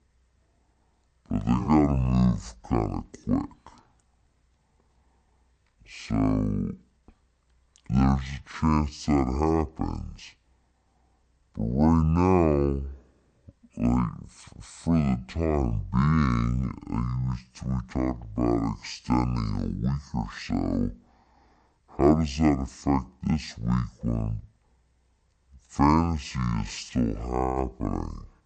but they yeah. got to move kind of quick so there's a chance that happens but right now like for the time being we talked about extending a week or so how does that affect this week when fantasy is still happening